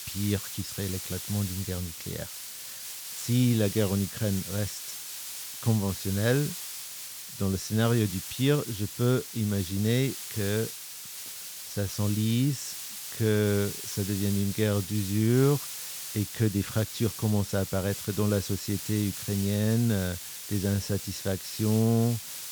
pire qui serait l'éclatement d'une guerre nucléaire. Si la guerre en Ukraine reste conventionnelle, dans le scénario du pire, je peux imaginer que ça s'enlise, que ça devienne une guerre d'usure et que des fractures commencent à apparaître dans la société ukrainienne, euh, des insatisfactions.